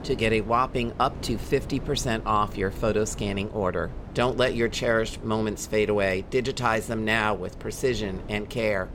to get a whopping up to 50% off your photo scanning order don't let your cherished moments fade away digitize them now with precision and care